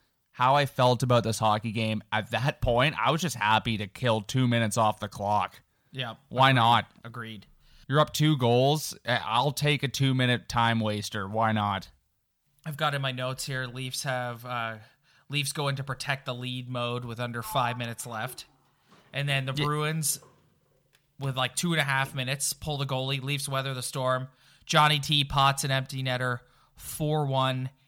how I felt about this hockey game at that point, I was just happy to kill two minutes off the clock, yeah, why agree. not agreed you're up two goals, I'll take a two minute time waster, why not? I've got in my notes here, Leafs have uh Leafs go into protect the lead mode with under five minutes left. And then the yeah. Bruins with like two and a half minutes, pull the goalie. Leafs weather the storm. Johnny T pots an empty netter. 4 1